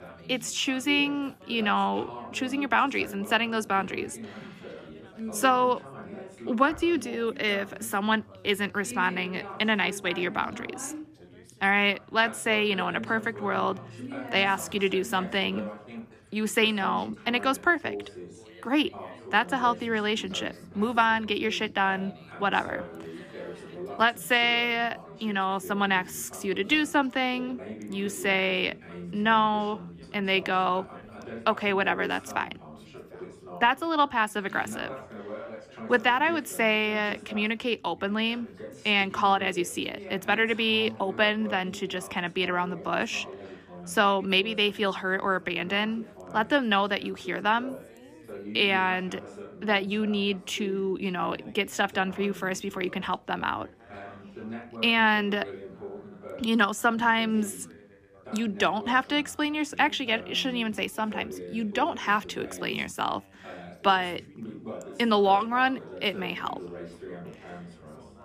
It's choosing, you know, choosing your boundaries and setting those boundaries. So. What do you do if someone isn't responding in a nice way to your boundaries? All right, let's say, you know, in a perfect world, they ask you to do something, you say no, and it goes perfect. Great, that's a healthy relationship. Move on, get your shit done, whatever. Let's say, you know, someone asks you to do something, you say no, and they go, okay, whatever, that's fine. That's a little passive aggressive. With that, I would say communicate openly and call it as you see it. It's better to be open than to just kind of beat around the bush. So maybe they feel hurt or abandoned. Let them know that you hear them and that you need to, you know, get stuff done for you first before you can help them out. And, you know, sometimes you don't have to explain yourself. Actually, I shouldn't even say sometimes. You don't have to explain yourself, but. In the long run, it may help.